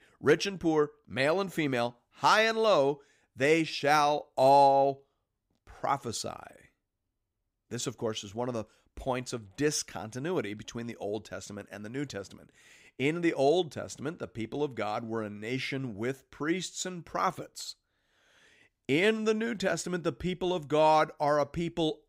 Rich and poor, male and female, high and low, they shall all prophesy. This, of course, is one of the points of discontinuity between the Old Testament and the New Testament. In the Old Testament, the people of God were a nation with priests and prophets. In the New Testament, the people of God are a people